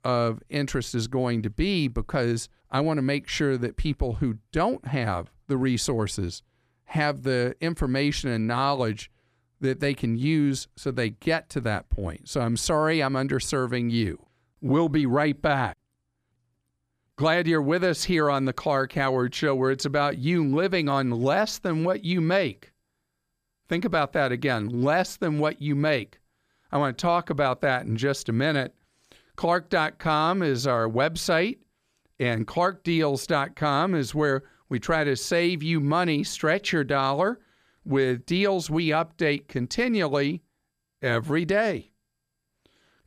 of interest is going to be because I want to make sure that people who don't have the resources have the information and knowledge. That they can use so they get to that point. So I'm sorry I'm underserving you. We'll be right back. Glad you're with us here on The Clark Howard Show, where it's about you living on less than what you make. Think about that again less than what you make. I want to talk about that in just a minute. Clark.com is our website, and Clarkdeals.com is where we try to save you money, stretch your dollar. With deals we update continually every day.